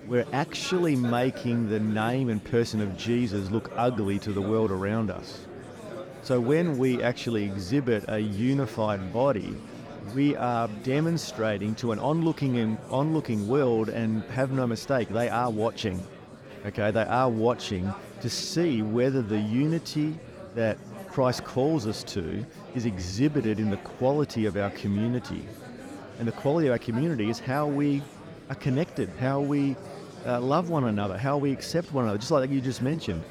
we're actually making the name and person of Jesus look ugly to the world around us. So when we actually exhibit a unified body, we are demonstrating to an onlooking onlooking world and have no mistake, they are watching. Okay, they are watching to see whether the unity that Christ calls us to is exhibited in the quality of our community. And the quality of our community is how we are connected, how we uh, love one another. How we accept one another, just like you just mentioned.